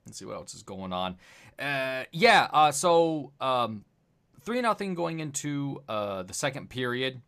see what else is going on. Uh, yeah. Uh, so three um, 0 going into uh, the second period.